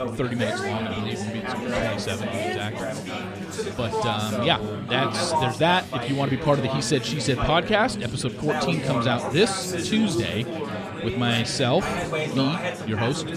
30 minutes long, I believe. Maybe it's 27 to be exact. But um, yeah, that's there's that. If you want to be part of the He Said She Said podcast, episode 14 comes out this Tuesday with myself, me, your host,